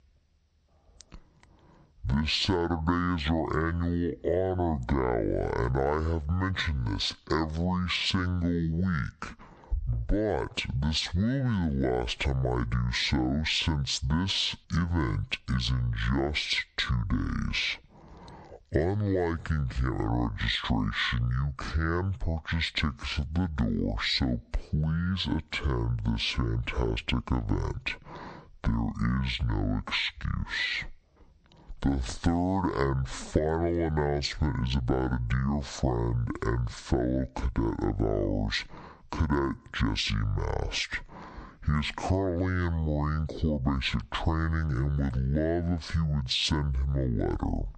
This Saturday is our annual honor gala, and I have mentioned this every single week, but this will be the last time I do so since this event is in just two days. Unlike encampment registration, you can purchase tickets at the door, so please attend this fantastic event. There is no excuse. The third and final announcement is about a dear friend and fellow cadet of ours, Cadet Jesse Mast. He is currently in Marine Corps basic training and would love if you would send him a letter.